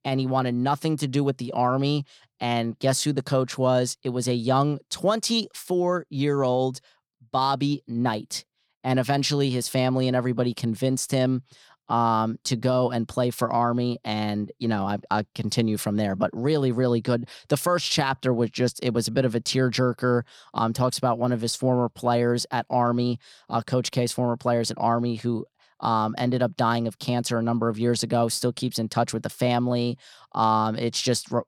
and he wanted nothing to do with the Army. And guess who the coach was? It was a young twenty-four-year-old Bobby Knight. And eventually, his family and everybody convinced him. Um, to go and play for Army, and you know, I, I continue from there. But really, really good. The first chapter was just—it was a bit of a tearjerker. Um, talks about one of his former players at Army, uh, Coach Case, former players at Army, who. Um, ended up dying of cancer a number of years ago, still keeps in touch with the family. Um, it's just,